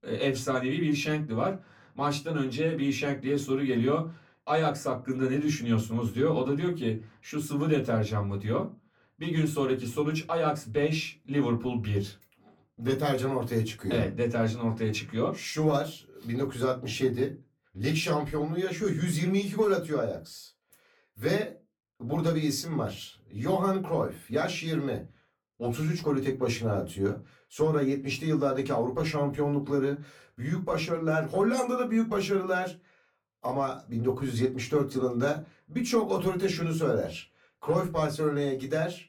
efsanevi bir Shankly var. Maçtan önce bir Shankly'ye soru geliyor. Ajax hakkında ne düşünüyorsunuz diyor. O da diyor ki şu sıvı deterjan mı diyor. Bir gün sonraki sonuç Ajax 5 Liverpool 1. Deterjan ortaya çıkıyor. Evet deterjan ortaya çıkıyor. Şu var 1967 lig şampiyonluğu yaşıyor 122 gol atıyor Ajax. Ve burada bir isim var. Johan Cruyff yaş 20 33 golü tek başına atıyor. Sonra 70'li yıllardaki Avrupa şampiyonlukları büyük başarılar Hollanda'da büyük başarılar. Ama 1974 yılında birçok otorite şunu söyler. Cruyff Barcelona'ya gider